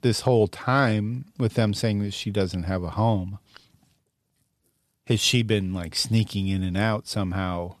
this whole time with them saying that she doesn't have a home, has she been like sneaking in and out somehow,